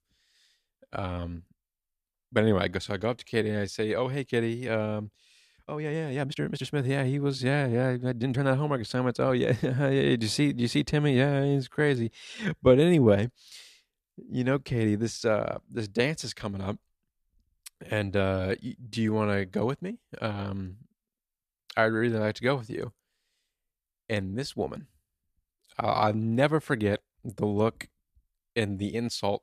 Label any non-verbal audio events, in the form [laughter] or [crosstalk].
Um, but anyway, I guess so I go up to Katie. and I say, "Oh hey, Katie. Um, oh yeah, yeah, yeah, Mister Mister Smith. Yeah, he was. Yeah, yeah, I didn't turn that homework assignment. Oh yeah, [laughs] yeah. Hey, do you see? Do you see Timmy? Yeah, he's crazy. But anyway, you know, Katie, this uh, this dance is coming up, and uh, do you want to go with me? Um, I'd really like to go with you. And this woman, I'll never forget the look and the insult